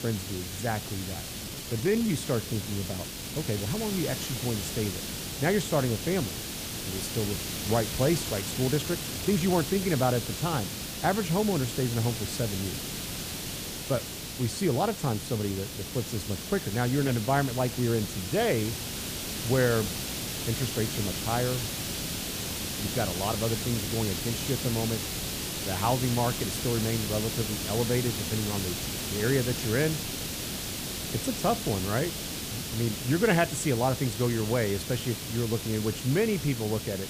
do exactly that. But then you start thinking about, okay, well, how long are you actually going to stay there? Now you're starting a family. Is it still the right place, right school district? Mm-hmm. Things you weren't thinking about at the time. Average homeowner stays in a home for seven years. But we see a lot of times somebody that, that flips this much quicker. Now you're in an environment like we are in today where interest rates are much higher. You've got a lot of other things going against you at the moment. The housing market has still remained relatively elevated depending on the, the area that you're in. It's a tough one, right? Mm-hmm. I mean, you're going to have to see a lot of things go your way, especially if you're looking at which many people look at